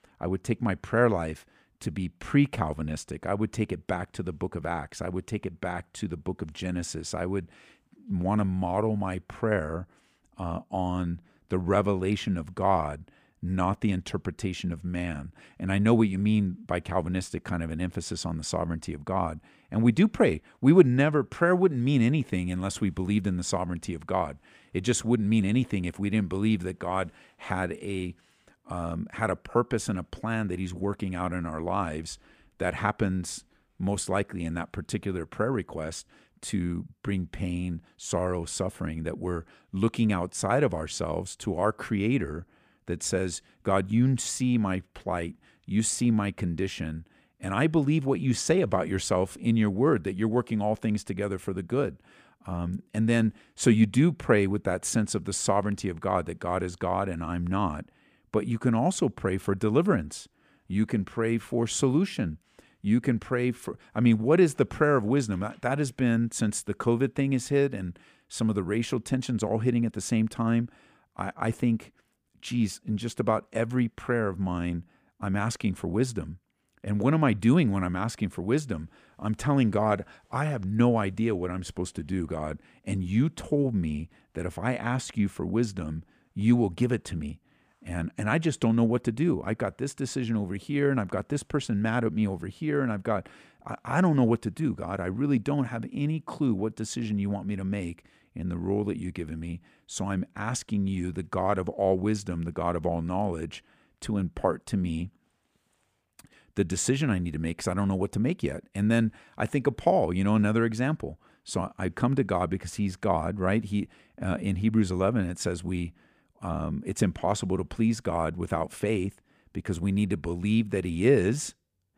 I would take my prayer life to be pre Calvinistic. I would take it back to the book of Acts. I would take it back to the book of Genesis. I would want to model my prayer uh, on the revelation of God, not the interpretation of man. And I know what you mean by Calvinistic, kind of an emphasis on the sovereignty of God. And we do pray. We would never, prayer wouldn't mean anything unless we believed in the sovereignty of God. It just wouldn't mean anything if we didn't believe that God had a. Um, had a purpose and a plan that he's working out in our lives that happens most likely in that particular prayer request to bring pain, sorrow, suffering. That we're looking outside of ourselves to our creator that says, God, you see my plight, you see my condition, and I believe what you say about yourself in your word that you're working all things together for the good. Um, and then, so you do pray with that sense of the sovereignty of God that God is God and I'm not. But you can also pray for deliverance. You can pray for solution. You can pray for, I mean, what is the prayer of wisdom? That, that has been since the COVID thing has hit and some of the racial tensions all hitting at the same time. I, I think, geez, in just about every prayer of mine, I'm asking for wisdom. And what am I doing when I'm asking for wisdom? I'm telling God, I have no idea what I'm supposed to do, God. And you told me that if I ask you for wisdom, you will give it to me. And, and i just don't know what to do i've got this decision over here and i've got this person mad at me over here and i've got I, I don't know what to do god i really don't have any clue what decision you want me to make in the role that you've given me so i'm asking you the god of all wisdom the god of all knowledge to impart to me the decision i need to make because i don't know what to make yet and then i think of paul you know another example so i come to god because he's god right he uh, in hebrews 11 it says we um, it's impossible to please God without faith because we need to believe that He is